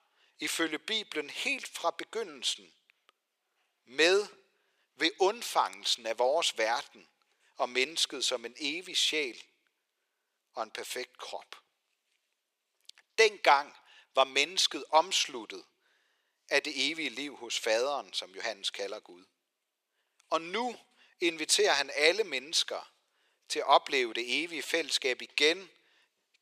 ifølge Bibelen helt fra begyndelsen med ved undfangelsen af vores verden, og mennesket som en evig sjæl og en perfekt krop. Dengang var mennesket omsluttet af det evige liv hos Faderen, som Johannes kalder Gud. Og nu inviterer han alle mennesker til at opleve det evige fællesskab igen